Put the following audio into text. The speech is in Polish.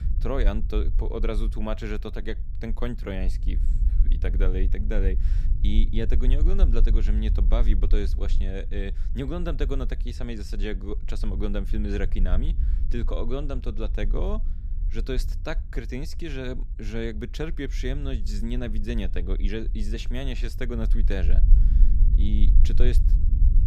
trojan, to od razu tłumaczy, że to tak jak ten koń trojański w, w, i tak dalej, i tak dalej. I ja tego nie oglądam, dlatego że mnie to bawi, bo to jest właśnie... Yy, nie oglądam tego na takiej samej zasadzie, jak czasem oglądam filmy z rakinami, tylko oglądam to dlatego, że to jest tak krytyńskie, że, że jakby czerpię przyjemność z nienawidzenia tego i, że, i ze śmiania się z tego na Twitterze. I czy to jest...